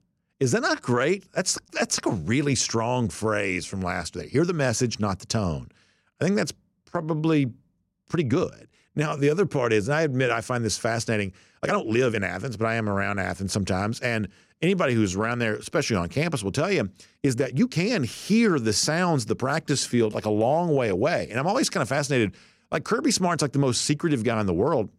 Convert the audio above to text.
Is that not great? That's that's like a really strong phrase from last day. Hear the message, not the tone. I think that's probably. Pretty good. Now, the other part is, and I admit I find this fascinating. Like, I don't live in Athens, but I am around Athens sometimes. And anybody who's around there, especially on campus, will tell you is that you can hear the sounds, of the practice field, like a long way away. And I'm always kind of fascinated. Like, Kirby Smart's like the most secretive guy in the world,